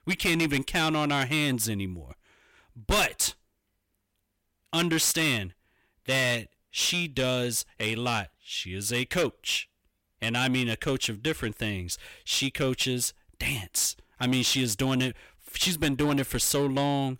we can't even count on our hands anymore. But understand that she does a lot. She is a coach, and I mean a coach of different things. She coaches dance. I mean, she is doing it, she's been doing it for so long.